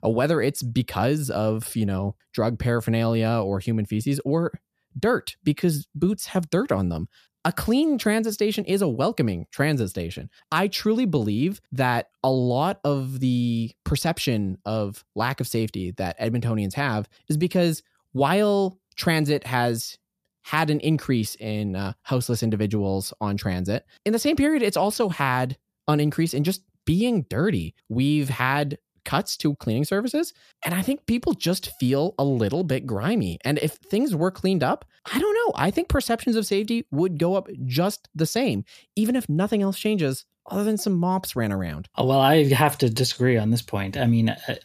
whether it's because of, you know, drug paraphernalia or human feces or dirt because boots have dirt on them. A clean transit station is a welcoming transit station. I truly believe that a lot of the perception of lack of safety that Edmontonians have is because. While transit has had an increase in uh, houseless individuals on transit, in the same period, it's also had an increase in just being dirty. We've had cuts to cleaning services, and I think people just feel a little bit grimy. And if things were cleaned up, I don't know. I think perceptions of safety would go up just the same, even if nothing else changes other than some mops ran around. Well, I have to disagree on this point. I mean,